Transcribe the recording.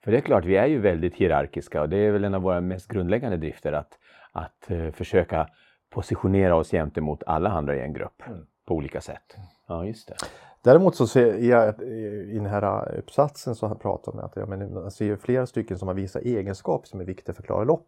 För det är klart, vi är ju väldigt hierarkiska och det är väl en av våra mest grundläggande drifter att, att försöka positionera oss gentemot alla andra i en grupp mm. på olika sätt. Mm. Ja, just det. Däremot så ser jag i den här uppsatsen så han pratar om att ja, man ser flera stycken som har vissa egenskaper som är viktiga för att klara